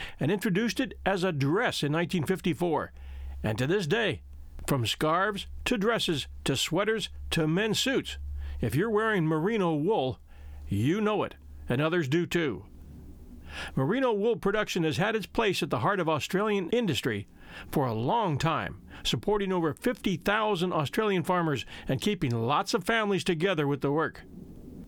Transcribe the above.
and introduced it as a dress in 1954. And to this day, from scarves to dresses to sweaters to men's suits, if you're wearing merino wool, you know it, and others do too. Merino wool production has had its place at the heart of Australian industry for a long time, supporting over 50,000 Australian farmers and keeping lots of families together with the work.